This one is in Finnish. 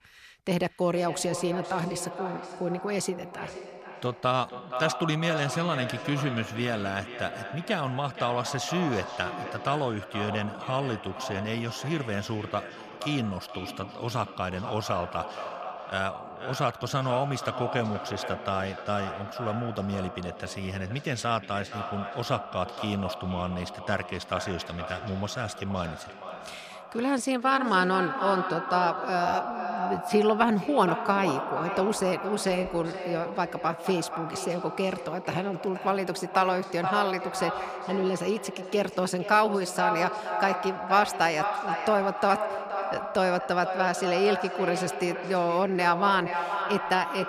tehdä korjauksia siinä tahdissa, kuin, niin kuin esitetään. Tota, Tässä tuli mieleen sellainenkin kysymys vielä, että, että mikä on mahtaa olla se syy, että, että taloyhtiöiden hallitukseen ei ole hirveän suurta kiinnostusta osakkaiden osalta. Ää, osaatko sanoa omista kokemuksista tai, tai onko sinulla muuta mielipidettä siihen, että miten saataisiin niin kun osakkaat kiinnostumaan niistä tärkeistä asioista, mitä muun muassa äsken mainitsit? Kyllähän siinä varmaan on, on tota, ä, silloin vähän huono kaiku, että usein, usein kun jo vaikkapa Facebookissa joku kertoo, että hän on tullut valituksi taloyhtiön hallitukseen, hän yleensä itsekin kertoo sen kauhuissaan ja kaikki vastaajat toivottavat, toivottavat vähän sille ilkikurisesti joo onnea vaan, että,